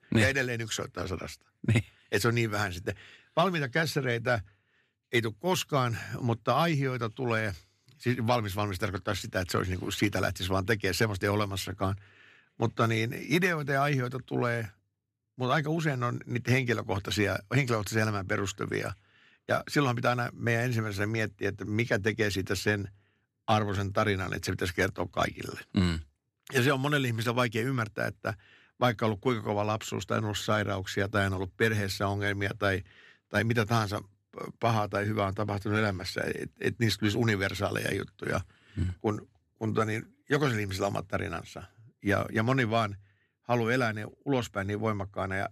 Mm. Ja edelleen yksi soittaa sadasta. Mm. et se on niin vähän sitten. Valmiita käsereitä ei tule koskaan, mutta aihioita tulee. Siis valmis, valmis tarkoittaa sitä, että se olisi niin kuin siitä lähtisi vaan tekee semmoista ole olemassakaan. Mutta niin ideoita ja aiheita tulee, mutta aika usein on niitä henkilökohtaisia, henkilökohtaisia elämään perustuvia. Ja silloin pitää aina meidän ensimmäisenä miettiä, että mikä tekee siitä sen arvoisen tarinan, että se pitäisi kertoa kaikille. Mm. Ja se on monelle ihmiselle vaikea ymmärtää, että vaikka on ollut kuinka kova lapsuus tai on ollut sairauksia tai on ollut perheessä ongelmia tai, tai mitä tahansa pahaa tai hyvää on tapahtunut elämässä, että et, et niistä tulisi universaaleja juttuja. Mm. Kun, kun niin jokaisen ihmisellä on tarinansa. Ja, ja, moni vaan haluaa elää ne ulospäin niin voimakkaana ja,